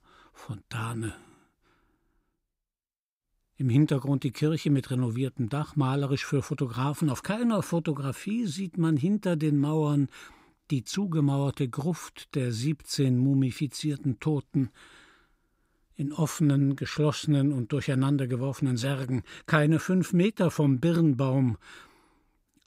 Fontane. Im Hintergrund die Kirche mit renoviertem Dach, malerisch für Fotografen. Auf keiner Fotografie sieht man hinter den Mauern die zugemauerte Gruft der 17 mumifizierten Toten. In offenen, geschlossenen und durcheinandergeworfenen Särgen, keine fünf Meter vom Birnbaum.